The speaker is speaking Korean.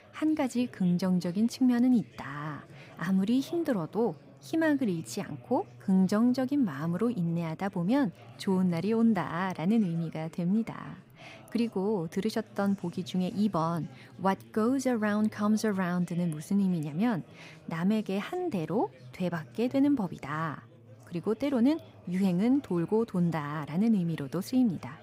한 가지 긍정적인 측면은 있다. 아무리 힘들어도 희망을 잃지 않고 긍정적인 마음으로 인내하다 보면 좋은 날이 온다 라는 의미가 됩니다. 그리고 들으셨던 보기 중에 2번, what goes around comes around 는 무슨 의미냐면, 남에게 한 대로 되받게 되는 법이다. 그리고 때로는 유행은 돌고 돈다 라는 의미로도 쓰입니다.